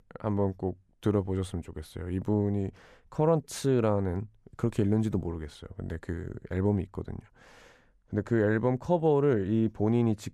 한번 꼭 들어보셨으면 좋겠어요 이분이 커런츠라는 그렇게 읽는지도 모르겠어요. 근데 그 앨범이 있거든요. 근데 그 앨범 커버를 이 본인이